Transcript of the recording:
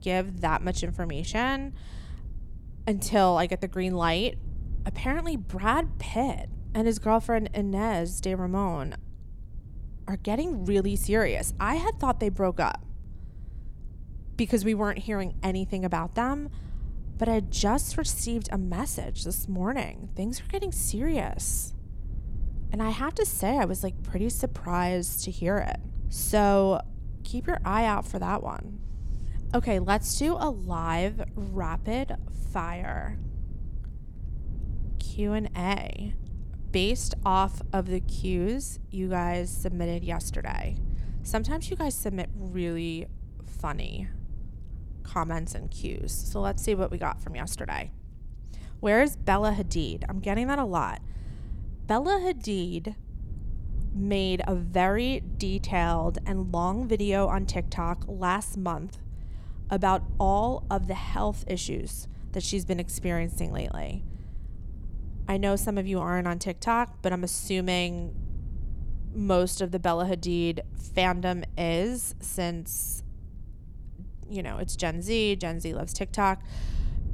give that much information until I get the green light. Apparently, Brad Pitt and his girlfriend Inez de Ramon are getting really serious. I had thought they broke up because we weren't hearing anything about them, but I just received a message this morning. Things are getting serious. And I have to say I was like pretty surprised to hear it. So, keep your eye out for that one. Okay, let's do a live rapid fire Q&A. Based off of the cues you guys submitted yesterday, sometimes you guys submit really funny comments and cues. So let's see what we got from yesterday. Where is Bella Hadid? I'm getting that a lot. Bella Hadid made a very detailed and long video on TikTok last month about all of the health issues that she's been experiencing lately. I know some of you aren't on TikTok, but I'm assuming most of the Bella Hadid fandom is since you know, it's Gen Z, Gen Z loves TikTok.